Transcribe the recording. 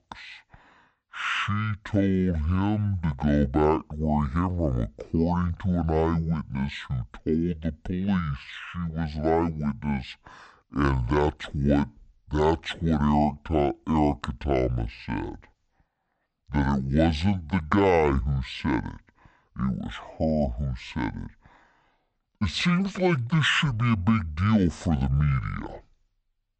she told him to go back to where he came from, according to an eyewitness who told the police she was an eyewitness, and that's what that's what Eric, Erica Thomas said, that it wasn't the guy who said it, it was her who said it. It seems like this should be a big deal for the media.